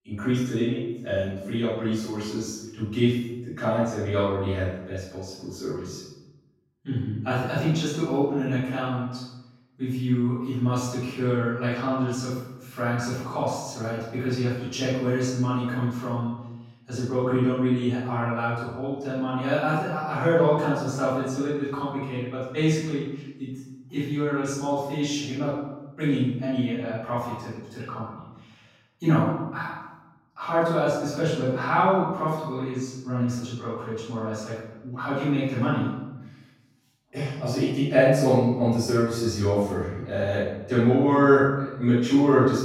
increase the limit and free up resources to give the clients that we already had the best possible service mm-hmm. I, th- I think just to open an account with you it must occur like hundreds of francs of costs right because you have to check where is the money coming from as a broker you don't really ha- are allowed to hold that money I-, I, th- I heard all kinds of stuff it's a little bit complicated but basically it if you're a small fish you're not bringing any uh, profit to the, to the company you know hard to ask this question but how profitable is running such a brokerage more or less like how do you make the money also it depends on on the services you offer uh, the more mature the